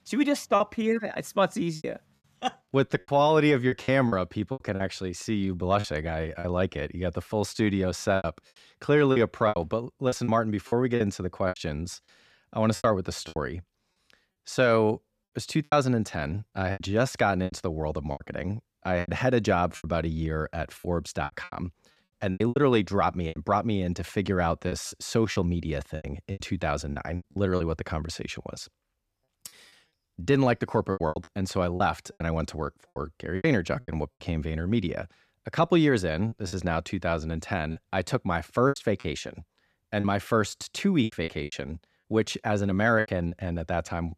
Should we just stop here? It's much easier. With the quality of your camera, people can actually see you blushing. I, I like it. You got the full studio setup, Clearly a pro. But listen, Martin, before we get into the questions, I want to start with the story. So it was 2010. I had just gotten into the world of marketing. I had had a job for about a year at Forbes.com. And they literally dropped me in, brought me in to figure out this social media thing in 2009, literally what the conversation was didn't like the corporate world and so i left and i went to work for gary vaynerchuk and what became vaynermedia a couple years in this is now 2010 i took my first vacation and my first two-week vacation which as an american and at that time